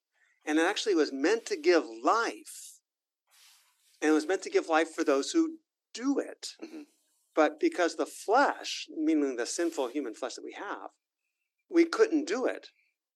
And it actually was meant to give life. And it was meant to give life for those who do it. Mm-hmm. But because of the flesh, meaning the sinful human flesh that we have, we couldn't do it.